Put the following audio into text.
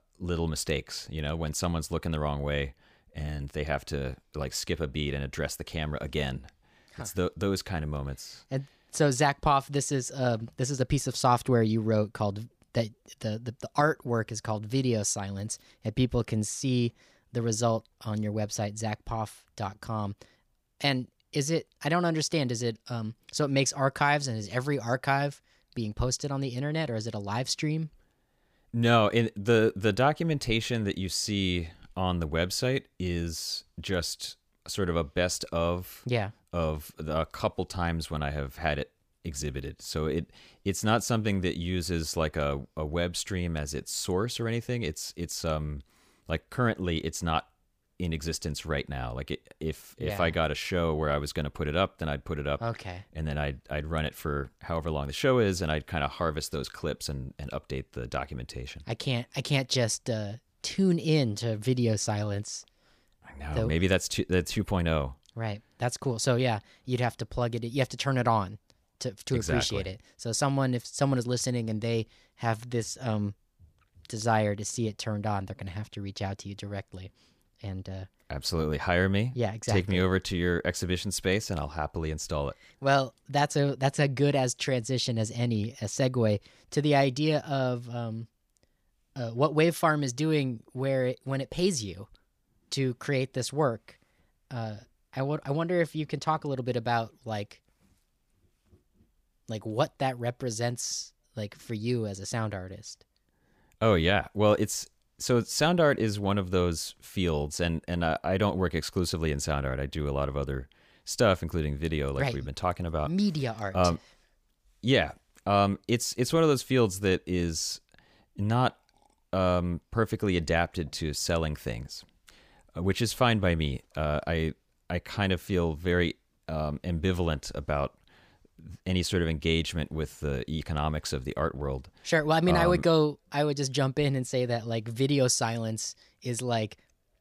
little mistakes you know when someone's looking the wrong way and they have to like skip a beat and address the camera again huh. it's th- those kind of moments And so zach poff this is, uh, this is a piece of software you wrote called that the, the, the artwork is called video silence and people can see the result on your website zachpoff.com and is it i don't understand is it um, so it makes archives and is every archive being posted on the internet or is it a live stream no in the, the documentation that you see on the website is just sort of a best of yeah of a couple times when i have had it Exhibited, so it it's not something that uses like a a web stream as its source or anything. It's it's um like currently it's not in existence right now. Like it, if yeah. if I got a show where I was going to put it up, then I'd put it up. Okay, and then I'd I'd run it for however long the show is, and I'd kind of harvest those clips and and update the documentation. I can't I can't just uh, tune in to video silence. I know though. maybe that's two, that's 2.0. Right, that's cool. So yeah, you'd have to plug it. In. You have to turn it on. To, to exactly. appreciate it, so someone if someone is listening and they have this um, desire to see it turned on, they're gonna have to reach out to you directly, and uh, absolutely hire me. Yeah, exactly. Take me over to your exhibition space, and I'll happily install it. Well, that's a that's a good as transition as any a segue to the idea of um, uh, what Wave Farm is doing. Where it, when it pays you to create this work, uh, I, w- I wonder if you can talk a little bit about like like what that represents like for you as a sound artist oh yeah well it's so sound art is one of those fields and and i, I don't work exclusively in sound art i do a lot of other stuff including video like right. we've been talking about media art um, yeah um, it's it's one of those fields that is not um, perfectly adapted to selling things which is fine by me uh, i i kind of feel very um, ambivalent about any sort of engagement with the economics of the art world? Sure. Well, I mean, um, I would go. I would just jump in and say that, like, video silence is like